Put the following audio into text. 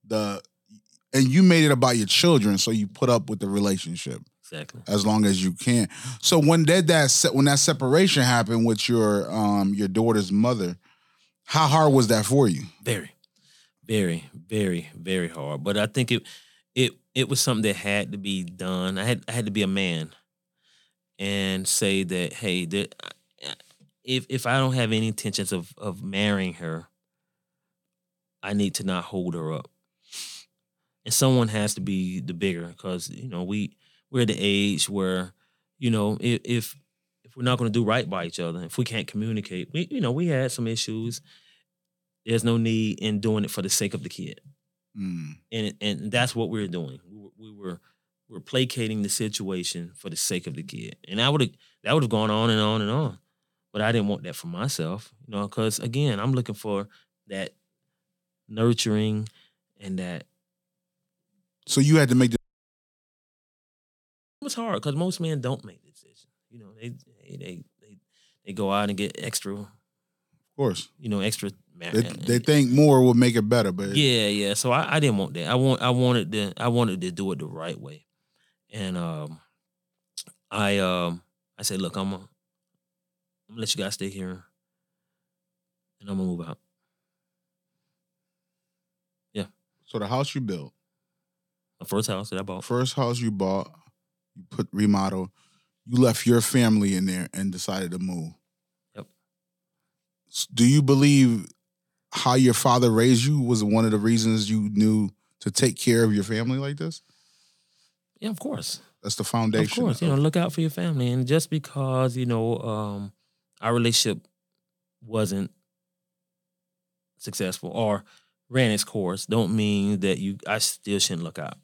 The and you made it about your children so you put up with the relationship. Exactly. As long as you can. So when they, that when that separation happened with your um your daughter's mother, how hard was that for you? Very. Very, very, very hard, but I think it it it was something that had to be done. I had I had to be a man and say that hey if if i don't have any intentions of of marrying her i need to not hold her up and someone has to be the bigger cuz you know we we're at the age where you know if if we're not going to do right by each other if we can't communicate we you know we had some issues there's no need in doing it for the sake of the kid mm. and and that's what we we're doing we were, we were we're placating the situation for the sake of the kid. And I would that would have gone on and on and on, but I didn't want that for myself, you know, cuz again, I'm looking for that nurturing and that so you had to make the it was hard cuz most men don't make decisions. You know, they they, they they they go out and get extra. Of course. You know, extra They, they think more will make it better, but Yeah, yeah. So I, I didn't want that. I want I wanted the I wanted to do it the right way. And um, I, um, I said, "Look, I'm gonna let you guys stay here, and I'm gonna move out." Yeah. So the house you built, the first house that I bought, first house you bought, you put remodel, you left your family in there and decided to move. Yep. So do you believe how your father raised you was one of the reasons you knew to take care of your family like this? Yeah, of course. That's the foundation. Of course, you know, look out for your family and just because, you know, um, our relationship wasn't successful or ran its course don't mean that you I still shouldn't look out.